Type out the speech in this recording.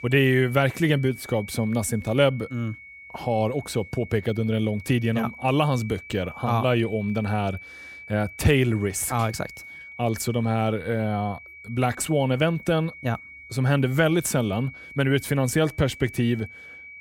Och Det är ju verkligen budskap som Nassim Taleb mm. har också påpekat under en lång tid. genom ja. Alla hans böcker handlar ja. ju om den här eh, tail risk. Ja, exakt. Alltså de här eh, Black Swan-eventen ja. som händer väldigt sällan, men ur ett finansiellt perspektiv,